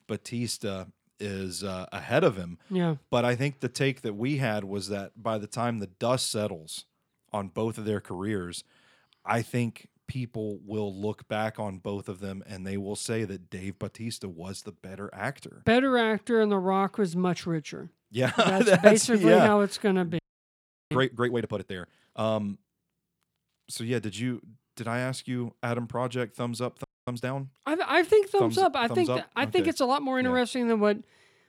batista is uh, ahead of him. Yeah. But I think the take that we had was that by the time the dust settles on both of their careers, I think people will look back on both of them and they will say that Dave Bautista was the better actor. Better actor and The Rock was much richer. Yeah. That's, that's basically yeah. how it's going to be. Great great way to put it there. Um so yeah, did you did I ask you Adam Project thumbs up thumbs down? I, I think thumbs, thumbs up. I thumbs think up? Th- I okay. think it's a lot more interesting yeah. than what